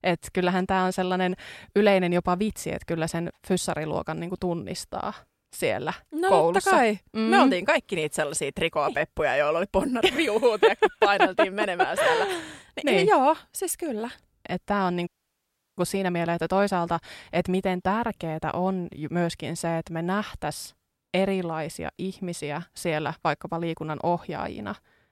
Et kyllähän tämä on sellainen yleinen jopa vitsi, että kyllä sen fyssariluokan niinku tunnistaa siellä. No, totta kai. Me mm. oltiin kaikki niitä sellaisia trikoa peppuja, joilla oli ponna viuhut ja paineltiin menemään siellä. Niin. Niin. Joo, siis kyllä. Tämä on niinku siinä mielessä, että toisaalta, että miten tärkeää on myöskin se, että me nähtäs erilaisia ihmisiä siellä vaikkapa liikunnan ohjaajina.